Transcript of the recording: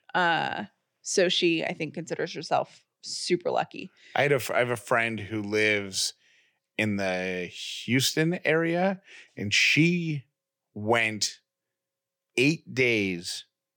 so she i think considers herself super lucky I have, a fr- I have a friend who lives in the houston area and she went eight days